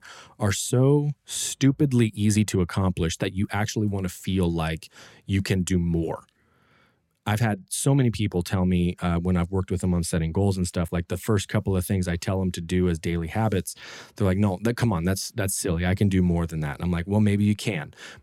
are so stupidly easy to accomplish that you actually want to feel like you can do more. I've had so many people tell me uh, when I've worked with them on setting goals and stuff, like the first couple of things I tell them to do as daily habits, they're like, no, th- come on, that's, that's silly. I can do more than that. And I'm like, well, maybe you can.